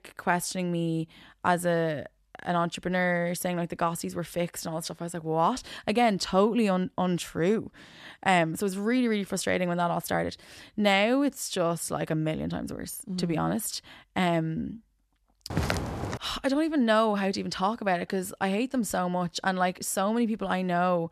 questioning me as a an entrepreneur saying like the gossies were fixed and all that stuff I was like what again totally un- untrue um so it's really really frustrating when that all started now it's just like a million times worse mm-hmm. to be honest um I don't even know how to even talk about it because I hate them so much and like so many people I know